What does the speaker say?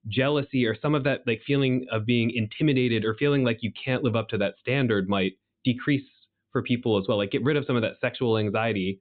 jealousy or some of that like feeling of being intimidated or feeling like you can't live up to that standard might decrease for people as well. Like get rid of some of that sexual anxiety